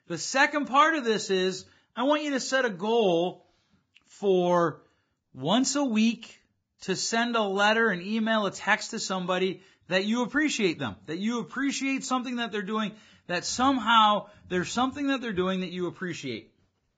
The second part of this is I want you to set a goal for. Once a week, to send a letter, an email, a text to somebody that you appreciate them, that you appreciate something that they're doing, that somehow there's something that they're doing that you appreciate.